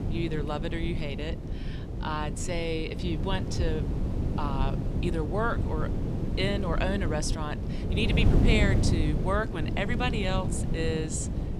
you either love it or you hate it. i'd say if you want to. Uh, either work or in or own a restaurant, you need to be prepared to work when everybody else is